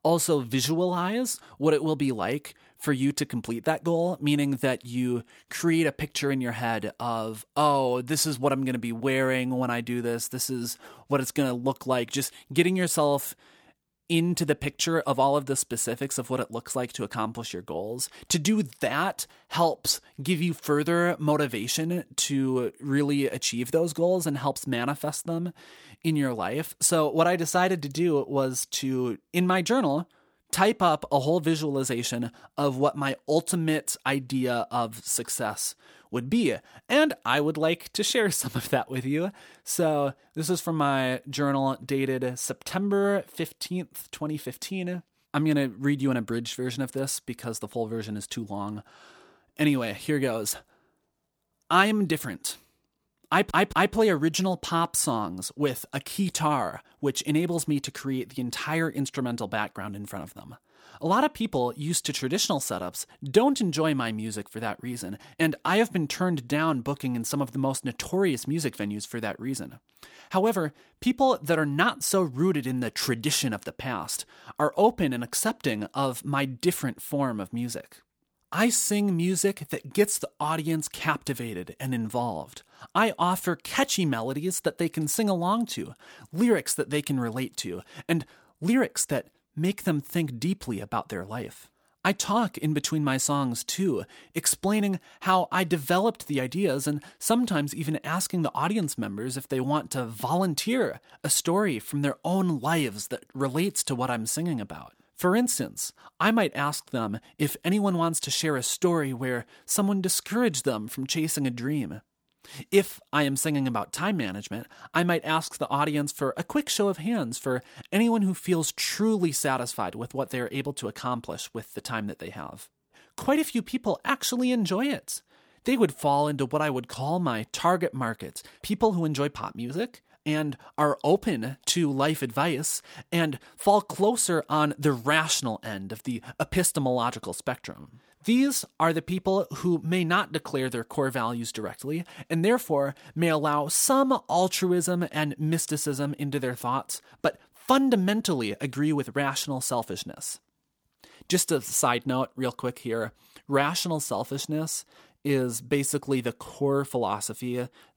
also visualize what it will be like for you to complete that goal, meaning that you create a picture in your head of, oh, this is what I'm going to be wearing when I do this, this is what it's going to look like, just getting yourself into the picture of all of the specifics of what it looks like to accomplish your goals. To do that helps give you further motivation to really achieve those goals and helps manifest them in your life. So, what I decided to do was to, in my journal, type up a whole visualization of what my ultimate idea of success would be and i would like to share some of that with you so this is from my journal dated september 15th 2015 i'm going to read you an abridged version of this because the full version is too long anyway here goes i am different i play original pop songs with a guitar which enables me to create the entire instrumental background in front of them a lot of people used to traditional setups don't enjoy my music for that reason, and I have been turned down booking in some of the most notorious music venues for that reason. However, people that are not so rooted in the tradition of the past are open and accepting of my different form of music. I sing music that gets the audience captivated and involved. I offer catchy melodies that they can sing along to, lyrics that they can relate to, and lyrics that Make them think deeply about their life. I talk in between my songs too, explaining how I developed the ideas and sometimes even asking the audience members if they want to volunteer a story from their own lives that relates to what I'm singing about. For instance, I might ask them if anyone wants to share a story where someone discouraged them from chasing a dream. If I am singing about time management, I might ask the audience for a quick show of hands for anyone who feels truly satisfied with what they are able to accomplish with the time that they have. Quite a few people actually enjoy it. They would fall into what I would call my target market people who enjoy pop music and are open to life advice and fall closer on the rational end of the epistemological spectrum. These are the people who may not declare their core values directly, and therefore may allow some altruism and mysticism into their thoughts, but fundamentally agree with rational selfishness. Just a side note, real quick here rational selfishness is basically the core philosophy